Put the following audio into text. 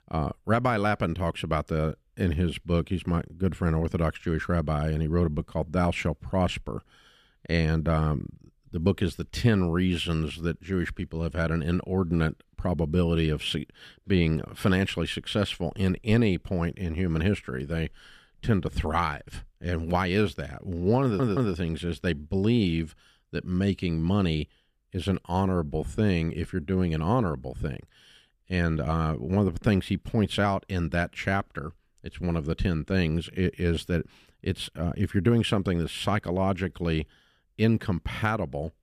rabbi Lappin talks about that in his book, he's my good friend, Orthodox Jewish rabbi. And he wrote a book called thou shall prosper. And, um, the book is the ten reasons that Jewish people have had an inordinate probability of being financially successful in any point in human history. They tend to thrive, and why is that? One of the things is they believe that making money is an honorable thing if you're doing an honorable thing. And uh, one of the things he points out in that chapter, it's one of the ten things, is that it's uh, if you're doing something that's psychologically incompatible